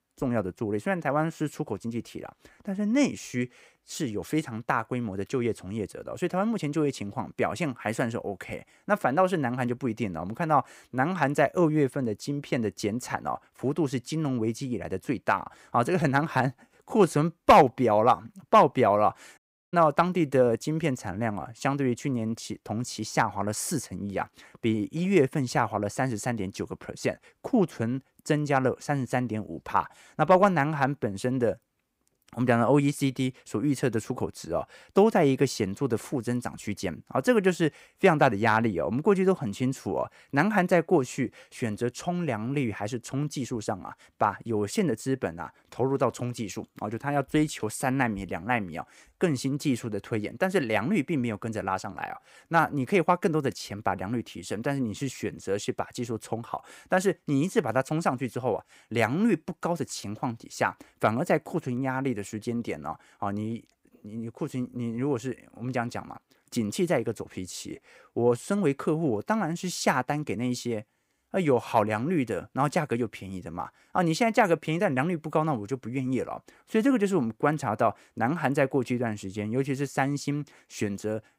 重要的助力。虽然台湾是出口经济体了，但是内需是有非常大规模的就业从业者的，所以台湾目前就业情况表现还算是 OK。那反倒是南韩就不一定了。我们看到南韩在二月份的晶片的减产哦、啊，幅度是金融危机以来的最大啊，这个很南韩。库存爆表了，爆表了到当地的晶片产量啊，相对于去年起同期下滑了四成一啊，比一月份下滑了三十三点九个 percent，库存增加了三十三点五帕。那包括南韩本身的。我们讲的 OECD 所预测的出口值哦，都在一个显著的负增长区间啊，这个就是非常大的压力哦。我们过去都很清楚哦，南韩在过去选择冲良率还是冲技术上啊，把有限的资本啊投入到冲技术啊，就他要追求三纳米、两纳米啊，更新技术的推演。但是良率并没有跟着拉上来啊。那你可以花更多的钱把良率提升，但是你是选择是把技术冲好。但是你一直把它冲上去之后啊，良率不高的情况底下，反而在库存压力的时候时间点呢、哦？啊，你你你库存，你如果是我们讲讲嘛，景气在一个走皮期，我身为客户，我当然是下单给那些啊、呃、有好良率的，然后价格又便宜的嘛。啊，你现在价格便宜，但良率不高，那我就不愿意了。所以这个就是我们观察到南韩在过去一段时间，尤其是三星选择